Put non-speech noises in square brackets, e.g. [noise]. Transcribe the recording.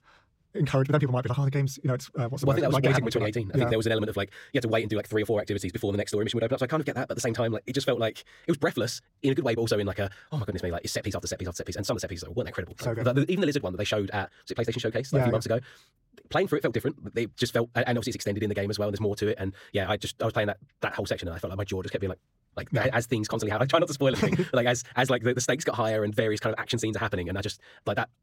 encourage, but then people might be like, oh, the games, you know, it's uh, what's the well. Word? I think that was like what twenty like, eighteen. I yeah. think there was an element of like you had to wait and do like three or four activities before the next story mission would open up. So I kind of get that, but at the same time, like it just felt like it was breathless. In a good way, but also in like a oh my goodness me like it's set piece after set piece after set piece, and some of the set pieces like weren't that incredible. Like, so good, the, the, even the lizard one that they showed at was it PlayStation Showcase like yeah, a few yeah. months ago. Playing through it felt different. They just felt, and, and obviously it's extended in the game as well, and there's more to it. And yeah, I just I was playing that that whole section, and I felt like my jaw just kept being like. Like yeah. that, as things constantly happen. I try not to spoil anything. [laughs] but like as as like the, the stakes got higher and various kind of action scenes are happening, and I just like that